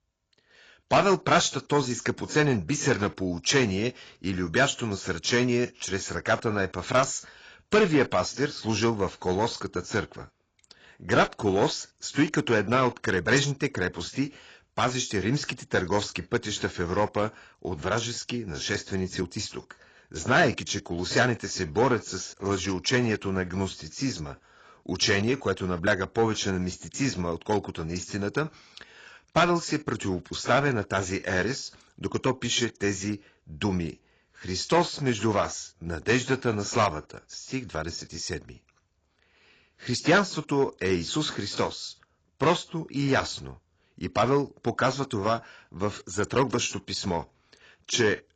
Павел праща този скъпоценен бисер на поучение и любящо насърчение чрез ръката на Епафрас, първия пастир служил в Колоската църква. Град Колос стои като една от крайбрежните крепости, пазещи римските търговски пътища в Европа от вражески нашественици от изток – Знаеки, че колосяните се борят с лъжеучението на гностицизма, учение, което набляга повече на мистицизма, отколкото на истината, Павел се противопоставя на тази ерес, докато пише тези думи. Христос между вас, надеждата на славата. Стих 27. Християнството е Исус Христос. Просто и ясно. И Павел показва това в затрогващо писмо, че